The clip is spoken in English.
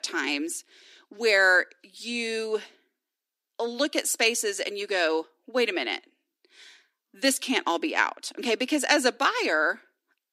times where you look at spaces and you go, wait a minute. This can't all be out. Okay. Because as a buyer,